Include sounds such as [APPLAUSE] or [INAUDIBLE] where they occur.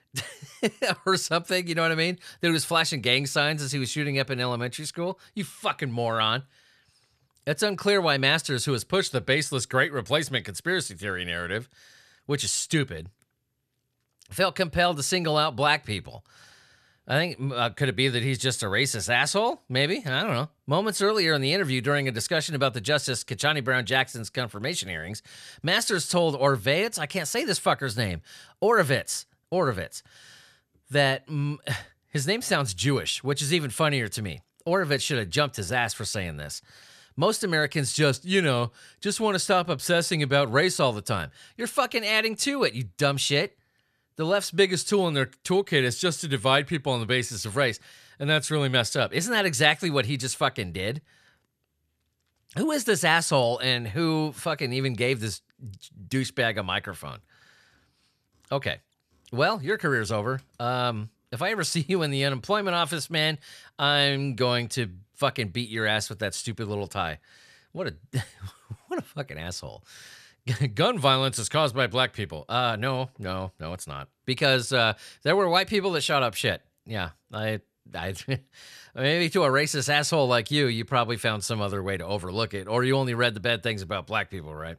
[LAUGHS] or something? You know what I mean? That he was flashing gang signs as he was shooting up in elementary school? You fucking moron it's unclear why masters, who has pushed the baseless great replacement conspiracy theory narrative, which is stupid, felt compelled to single out black people. i think, uh, could it be that he's just a racist asshole? maybe. i don't know. moments earlier in the interview, during a discussion about the justice kachani brown-jackson's confirmation hearings, masters told orvitz, i can't say this fucker's name, orovitz, orovitz, that mm, his name sounds jewish, which is even funnier to me. orovitz should have jumped his ass for saying this. Most Americans just, you know, just want to stop obsessing about race all the time. You're fucking adding to it, you dumb shit. The left's biggest tool in their toolkit is just to divide people on the basis of race. And that's really messed up. Isn't that exactly what he just fucking did? Who is this asshole and who fucking even gave this douchebag a microphone? Okay. Well, your career's over. Um, if I ever see you in the unemployment office, man, I'm going to fucking beat your ass with that stupid little tie. What a what a fucking asshole. Gun violence is caused by black people. Uh no, no, no, it's not. Because uh there were white people that shot up shit. Yeah. I I [LAUGHS] maybe to a racist asshole like you, you probably found some other way to overlook it or you only read the bad things about black people,